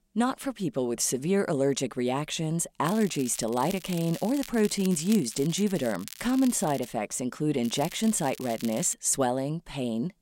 Not for people with severe allergic reactions, allergies to lidocaine or the proteins used in Juvederm. Common side effects include injection site redness, swelling, pain,